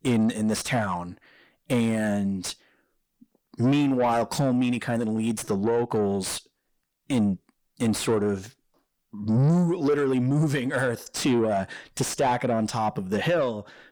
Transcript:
in in this town. And meanwhile, Cole Meany kind of leads the locals in, in sort of mo- literally moving earth to, uh, to stack it on top of the hill